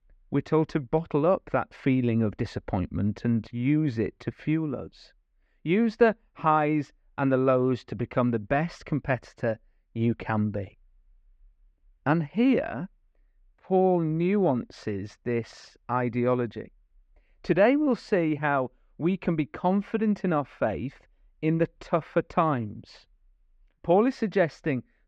we're told to bottle up that feeling of disappointment and use it to fuel us use the highs And the lows to become the best competitor you can be. And here, Paul nuances this ideology. Today, we'll see how we can be confident in our faith in the tougher times. Paul is suggesting